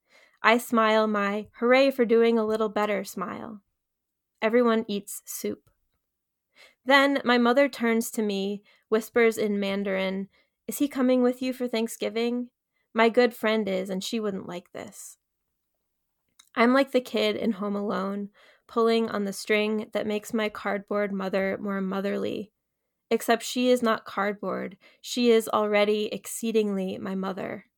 I smile my hooray for doing a little better smile. Everyone eats soup. Then my mother turns to me, whispers in Mandarin, Is he coming with you for Thanksgiving? My good friend is, and she wouldn't like this. I'm like the kid in Home Alone. Pulling on the string that makes my cardboard mother more motherly. Except she is not cardboard, she is already exceedingly my mother,